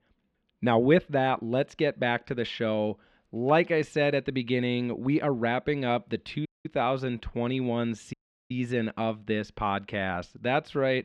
Now, with that, let's get back to the show. Like I said at the beginning, we are wrapping up the 2021 season of this podcast. That's right,